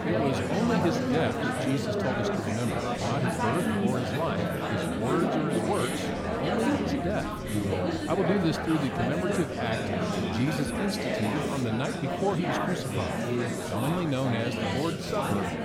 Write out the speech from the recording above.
It was only His death that Jesus told us to remember, not His birth or His life, His words or His works, only His death. I will do this through the commemorative act that Jesus instituted on the night before he was crucified, commonly known as the Lord's Supper